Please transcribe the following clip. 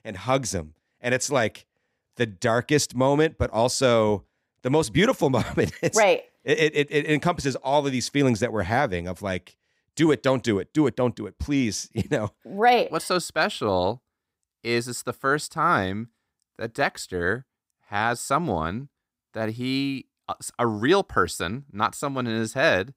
and hugs him. And it's like the darkest moment, but also the most beautiful moment. It's, right. It, it it encompasses all of these feelings that we're having of like, do it, don't do it, do it, don't do it, please. You know. Right. What's so special is it's the first time that Dexter has someone that he, a real person, not someone in his head,